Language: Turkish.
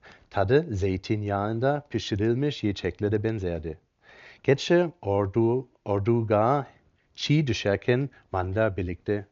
Tadı zeytinyağında pişirilmiş yiçekle benzedi. benzerdi. Keçi ordu, orduga çiğ düşerken manda birlikte